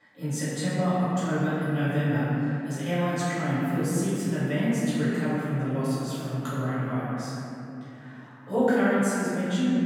in September, October and November as airlines try and fill seats in advance to recover from the losses from coronavirus. All currencies mentioned